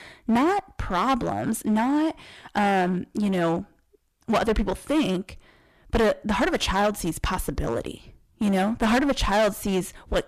not problems not um you know what other people think but a, the heart of a child sees possibility you know the heart of a child sees what